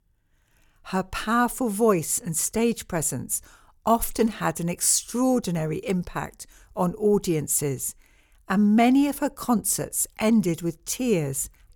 Her powerful voice and stage presence often had an extraordinary impact on audiences, and many of her concerts ended with tears